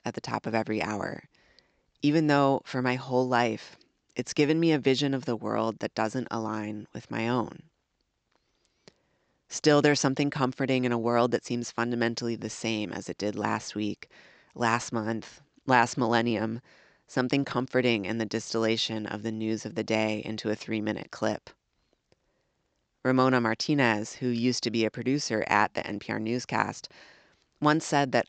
at the top of every hour, even though for my whole life, it's given me a vision of the world that doesn't align with my own. Still, there's something comforting in a world that seems fundamentally the same as it did last week, last month, last millennium. Something comforting in the distillation of the news of the day into a three minute clip. Ramona Martinez, who used to be a producer at the NPR newscast, once said that